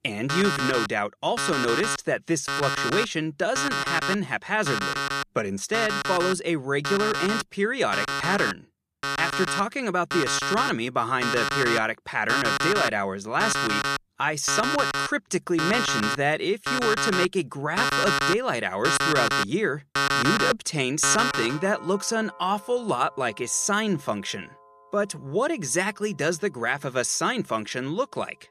And you've no doubt also noticed that this fluctuation doesn't happen haphazardly, but instead follows a regular and periodic pattern. After talking about the astronomy behind the periodic pattern of daylight hours last week, I somewhat cryptically mentioned that if you were to make a graph of daylight hours throughout the year, You'd obtain something that looks an awful lot like a sine function. But what exactly does the graph of a sine function look like?